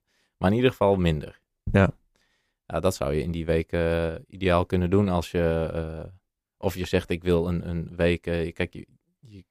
Maar in ieder geval minder. Ja. Ja, dat zou je in die weken uh, ideaal kunnen doen als je. Uh, of je zegt, ik wil een, een week. Uh, kijk, je, je